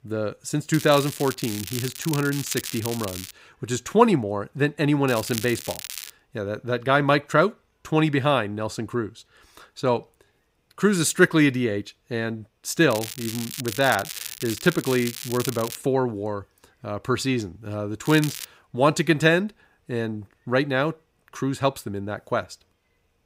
The, since 2014, he has 260 home runs, which is 20 more than anyone else in baseball. Yeah, that, that guy, Mike Trout, 20 behind Nelson Cruz. So Cruz is strictly a DH, and still, even with that, is typically worth about four war uh, per season. Uh, the Twins want to contend, and right now, Cruz helps them in that quest.